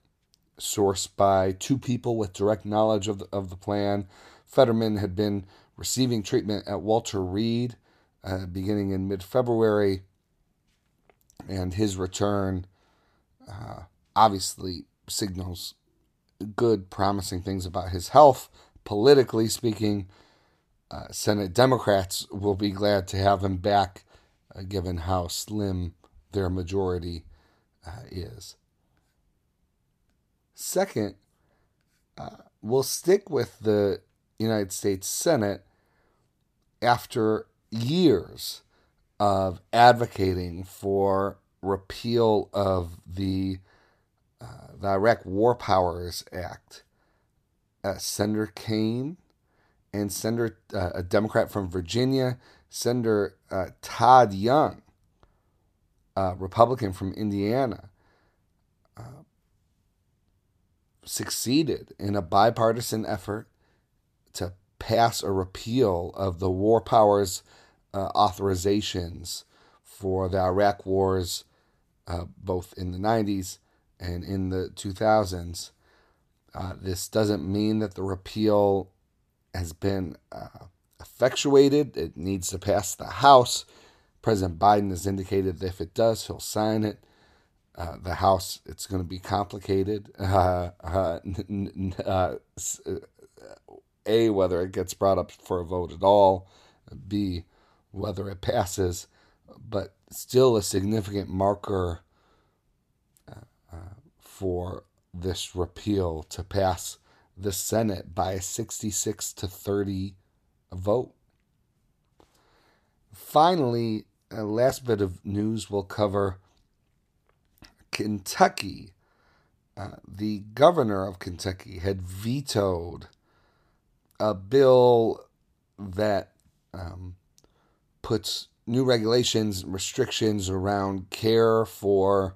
sourced by two people with direct knowledge of the, of the plan. Fetterman had been receiving treatment at Walter Reed. Uh, beginning in mid February, and his return uh, obviously signals good, promising things about his health. Politically speaking, uh, Senate Democrats will be glad to have him back uh, given how slim their majority uh, is. Second, uh, we'll stick with the United States Senate after. Years of advocating for repeal of the, uh, the Iraq War Powers Act, uh, Senator Kaine and Senator, uh, a Democrat from Virginia, Senator uh, Todd Young, a Republican from Indiana, uh, succeeded in a bipartisan effort to. Pass a repeal of the War Powers uh, authorizations for the Iraq Wars, uh, both in the 90s and in the 2000s. Uh, this doesn't mean that the repeal has been uh, effectuated. It needs to pass the House. President Biden has indicated that if it does, he'll sign it. Uh, the House, it's going to be complicated. Uh, uh, n- n- uh, s- uh, a, whether it gets brought up for a vote at all, B, whether it passes, but still a significant marker for this repeal to pass the Senate by a 66 to 30 vote. Finally, a last bit of news we'll cover Kentucky. Uh, the governor of Kentucky had vetoed. A bill that um, puts new regulations and restrictions around care for